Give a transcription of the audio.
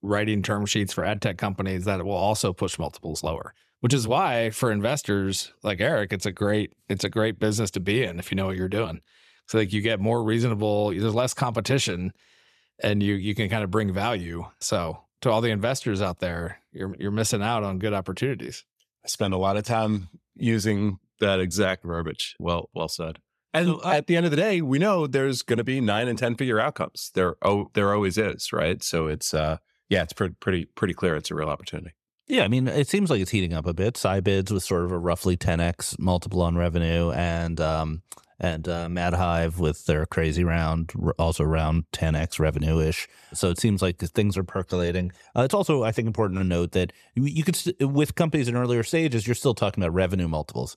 writing term sheets for ad tech companies, that it will also push multiples lower, which is why for investors like Eric, it's a great, it's a great business to be in if you know what you're doing. So like you get more reasonable, there's less competition and you you can kind of bring value. So to all the investors out there, you're, you're missing out on good opportunities. I spend a lot of time using that exact verbiage. Well, well said. And so I, at the end of the day, we know there's going to be nine and ten figure outcomes. There, oh, there always is, right? So it's, uh, yeah, it's pr- pretty, pretty clear. It's a real opportunity. Yeah, I mean, it seems like it's heating up a bit. Cybids with sort of a roughly ten x multiple on revenue and. Um, and uh, mad hive with their crazy round also around 10x revenue ish so it seems like things are percolating uh, it's also i think important to note that you, you could st- with companies in earlier stages you're still talking about revenue multiples